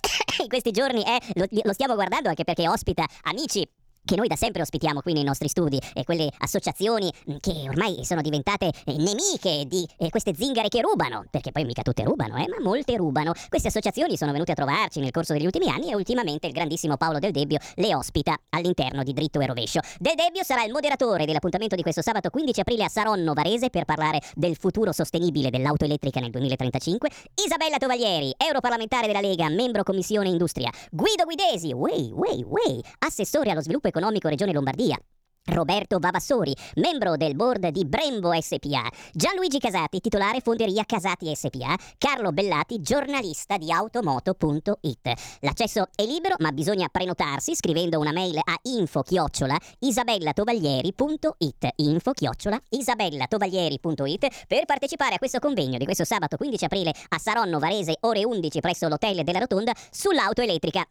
in questi giorni eh, lo, lo stiamo guardando anche perché ospita amici che noi da sempre ospitiamo qui nei nostri studi, eh, quelle associazioni che ormai sono diventate nemiche di queste zingare che rubano, perché poi mica tutte rubano, eh, ma molte rubano. Queste associazioni sono venute a trovarci nel corso degli ultimi anni e ultimamente il grandissimo Paolo del Debbio le ospita all'interno di dritto e rovescio. Del Debbio sarà il moderatore dell'appuntamento di questo sabato 15 aprile a Saronno Varese per parlare del futuro sostenibile dell'auto elettrica nel 2035. Isabella Tovaglieri, europarlamentare della Lega, membro Commissione Industria. Guido Guidesi, uei, uei, uei, assessore allo sviluppo economico Regione Lombardia. Roberto Vavassori, membro del board di Brembo SPA, Gianluigi Casati, titolare fonderia Casati SPA, Carlo Bellati, giornalista di Automoto.it. L'accesso è libero, ma bisogna prenotarsi scrivendo una mail a info chiocciola isabellatovaglieri.it per partecipare a questo convegno di questo sabato 15 aprile a Saronno Varese ore 11 presso l'Hotel della Rotonda sull'auto elettrica